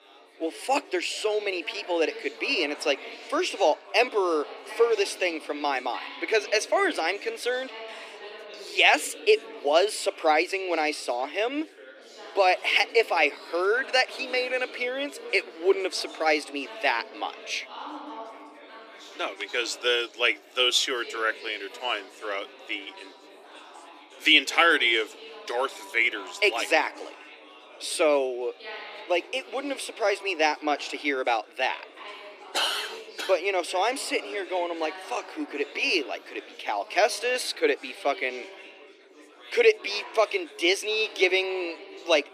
well, fuck, there's so many people that it could be. And it's like, first of all, Emperor furthest thing from my mind because, as far as I'm concerned, yes, it was surprising when I saw him, but he- if I heard that he made an appearance, it wouldn't have surprised me that much. No, because the like those two are directly intertwined throughout the in the entirety of Darth Vader's Exactly. Life. So like it wouldn't have surprised me that much to hear about that. but you know, so I'm sitting here going, I'm like, fuck, who could it be? Like, could it be Cal Kestis? Could it be fucking Could it be fucking Disney giving like